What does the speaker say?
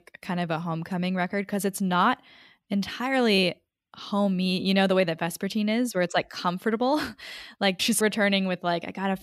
kind of a homecoming record because it's not entirely homey you know the way that vespertine is where it's like comfortable like she's returning with like i gotta